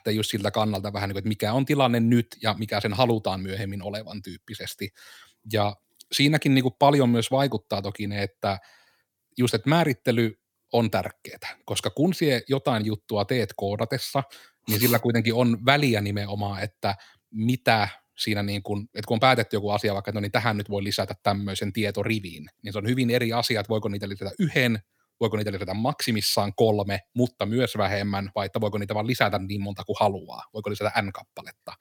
just sillä kannalta vähän, niin, että mikä on tilanne nyt ja mikä sen halutaan myöhemmin olevan tyyppisesti. Ja Siinäkin niin kun, paljon myös vaikuttaa toki ne, että just että määrittely on tärkeää, koska kun sie jotain juttua teet koodatessa, niin sillä kuitenkin on väliä nimenomaan, että mitä siinä, niin kun, että kun on päätetty joku asia, vaikka että no niin tähän nyt voi lisätä tämmöisen tietoriviin, niin se on hyvin eri asia, että voiko niitä lisätä yhden, voiko niitä lisätä maksimissaan kolme, mutta myös vähemmän, vai että voiko niitä vaan lisätä niin monta kuin haluaa, voiko lisätä n-kappaletta.